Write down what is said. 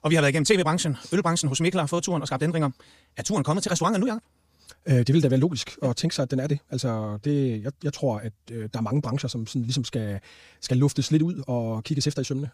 Og vi har været igennem tv-branchen, ølbranchen hos Smekler, fået turen og skabt ændringer. Er turen kommet til restauranter nu, Jacob? det vil da være logisk at ja. tænke sig at den er det. Altså det, jeg, jeg tror at øh, der er mange brancher som sådan ligesom skal skal luftes lidt ud og kigges efter i sømne.